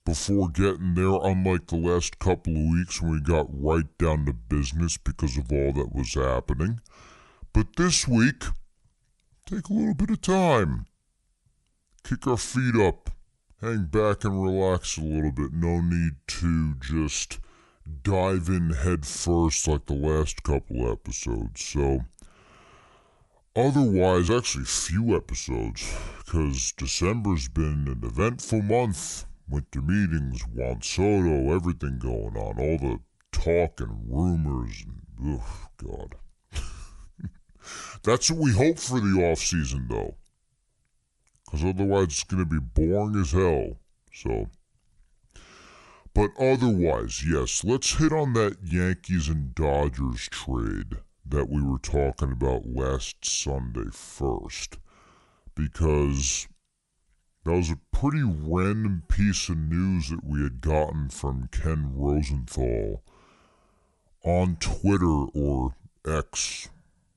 before getting there, unlike the last couple of weeks when we got right down to business because of all that was happening. But this week, take a little bit of time. Kick our feet up. Hang back and relax a little bit. No need to just dive in headfirst like the last couple episodes. So otherwise, actually few episodes, because December's been an eventful month. Winter meetings, Juan Soto, everything going on. All the talk and rumors and, ugh, God. That's what we hope for the off-season, though because otherwise it's going to be boring as hell. So, but otherwise, yes, let's hit on that Yankees and Dodgers trade that we were talking about last Sunday first because that was a pretty random piece of news that we had gotten from Ken Rosenthal on Twitter or X,